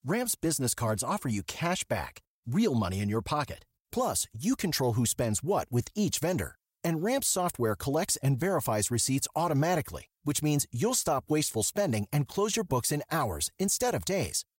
RAMP's business cards offer you cash back, real money in your pocket. Plus, you control who spends what with each vendor. And RAMP software collects and verifies receipts automatically, which means you'll stop wasteful spending and close your books in hours instead of days.